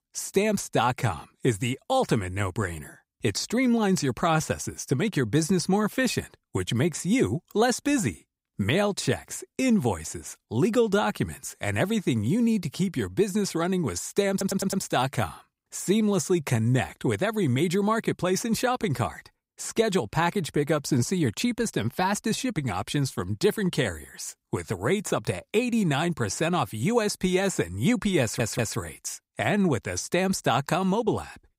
stamps.com is the ultimate no-brainer. It streamlines your processes to make your business more efficient, which makes you less busy. Mail checks, invoices, legal documents, and everything you need to keep your business running with stamps.com seamlessly connect with every major marketplace and shopping cart. Schedule package pickups and see your cheapest and fastest shipping options from different carriers with rates up to 89% off USPS and UPS rates. And with the stamps.com mobile app,